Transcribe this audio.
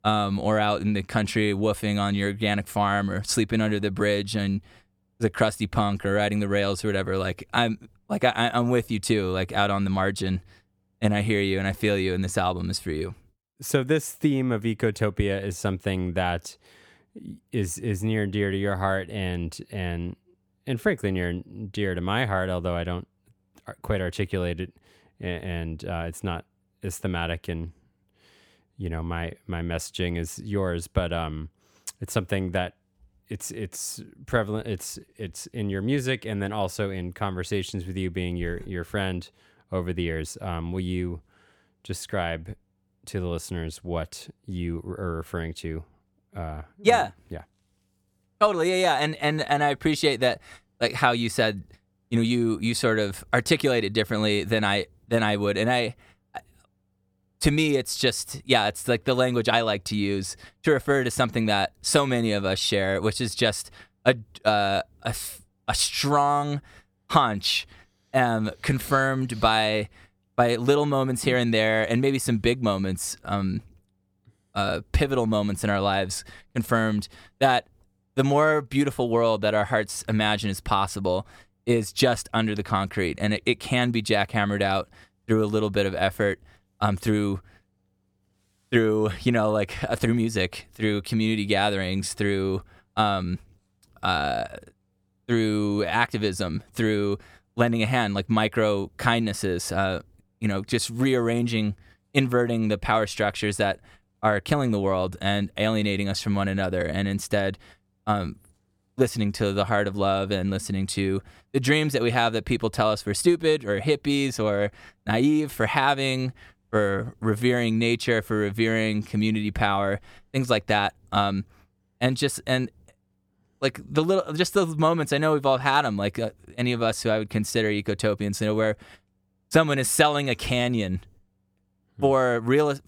um, or out in the country, woofing on your organic farm or sleeping under the bridge and a crusty punk or riding the rails or whatever. Like I'm, like I, I'm i with you too. Like out on the margin, and I hear you and I feel you. And this album is for you. So this theme of ecotopia is something that is is near and dear to your heart, and and and frankly, near and dear to my heart. Although I don't quite articulate it, and uh, it's not as thematic, and you know, my my messaging is yours, but um it's something that it's it's prevalent it's it's in your music and then also in conversations with you being your your friend over the years um will you describe to the listeners what you are referring to uh yeah or, yeah totally yeah, yeah and and and I appreciate that, like how you said you know you you sort of articulate it differently than i than I would and i to me, it's just, yeah, it's like the language I like to use to refer to something that so many of us share, which is just a, uh, a, a strong hunch um, confirmed by, by little moments here and there, and maybe some big moments, um, uh, pivotal moments in our lives confirmed that the more beautiful world that our hearts imagine is possible is just under the concrete. And it, it can be jackhammered out through a little bit of effort. Um, through, through you know, like uh, through music, through community gatherings, through um, uh, through activism, through lending a hand, like micro kindnesses, uh, you know, just rearranging, inverting the power structures that are killing the world and alienating us from one another, and instead um, listening to the heart of love and listening to the dreams that we have that people tell us we're stupid or hippies or naive for having. For revering nature, for revering community power, things like that, um, and just and like the little, just those moments. I know we've all had them. Like uh, any of us who I would consider ecotopians, you know where someone is selling a canyon for real